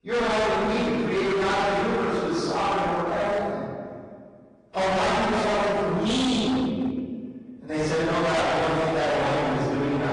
You're aligned with me, the creator God of the universe who is sovereign over everything. Align yourself with me. And they said, No, God, we don't think that alignment is doing